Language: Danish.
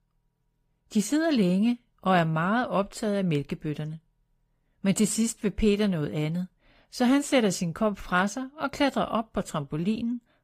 De sidder længe og er meget optaget af mælkebøtterne. Men til sidst vil Peter noget andet, så han sætter sin kop fra sig og klatrer op på trampolinen,